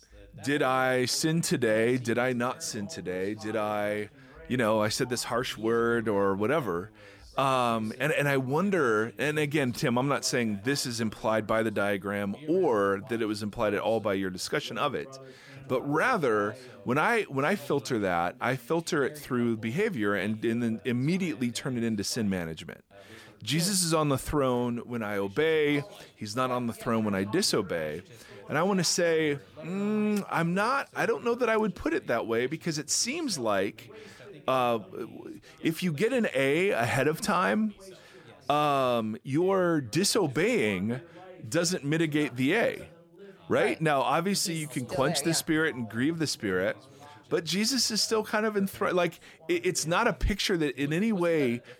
did I sin today? Did I not sin today? Did I, you know, I said this harsh word or whatever. Um, and, and I wonder, and again, Tim, I'm not saying this is implied by the diagram or that it was implied at all by your discussion of it, but rather when I when I filter that, I filter it through behavior and, and then immediately turn it into sin management. Jesus yeah. is on the throne when I obey, He's not on the throne when I disobey. And I want to say, mm, I'm not I don't know that I would put it that way because it seems like, uh, if you get an A ahead of time, um, your disobeying doesn't mitigate the A, right? right. Now, obviously, He's you can quench there, the yeah. spirit and grieve the spirit, but Jesus is still kind of in threat. Like it, it's not a picture that in any way